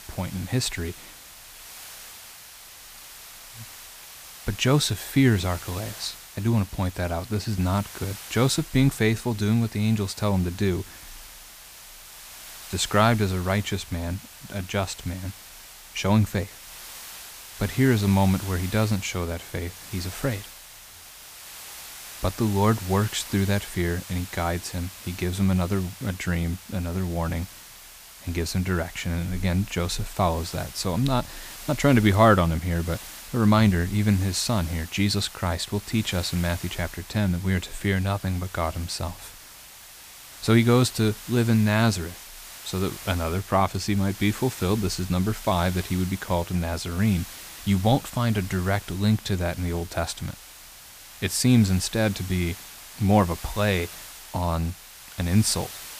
point in history. but Joseph fears Archelaus. I do want to point that out. This is not good. Joseph being faithful doing what the angels tell him to do. Is described as a righteous man, a just man, showing faith. But here is a moment where he doesn't show that faith. He's afraid. But the Lord works through that fear and he guides him. He gives him another a dream, another warning and gives him direction, and again Joseph follows that. So I'm not not trying to be hard on him here, but a reminder, even his son here, Jesus Christ, will teach us in Matthew chapter ten that we are to fear nothing but God himself. So he goes to live in Nazareth, so that another prophecy might be fulfilled. This is number five, that he would be called a Nazarene. You won't find a direct link to that in the Old Testament. It seems instead to be more of a play on an insult.